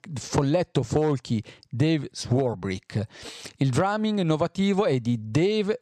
folletto Folky Dave Swarbrick il drumming innovativo è di Dave